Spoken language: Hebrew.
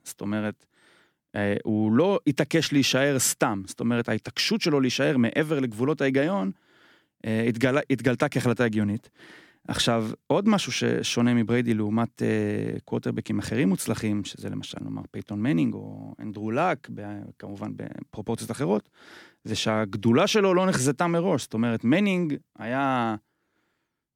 זאת אומרת, הוא לא התעקש להישאר סתם. זאת אומרת, ההתעקשות שלו להישאר מעבר לגבולות ההיגיון התגלה, התגלתה כהחלטה הגיונית. עכשיו, עוד משהו ששונה מבריידי לעומת uh, קווטרבקים אחרים מוצלחים, שזה למשל, נאמר, פייטון מנינג או אנדרו לק, ב- כמובן בפרופורציות אחרות, זה שהגדולה שלו לא נחזתה מראש. זאת אומרת, מנינג היה...